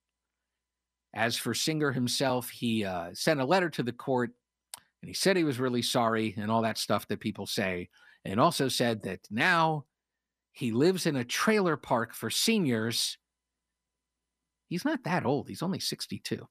As for Singer himself, he uh, sent a letter to the court and he said he was really sorry and all that stuff that people say. And also said that now he lives in a trailer park for seniors. He's not that old, he's only 62.